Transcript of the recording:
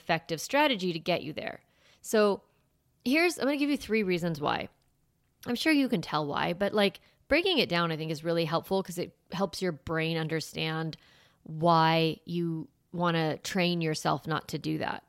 strategy to get you there. So here's, I'm going to give you three reasons why i'm sure you can tell why but like breaking it down i think is really helpful because it helps your brain understand why you want to train yourself not to do that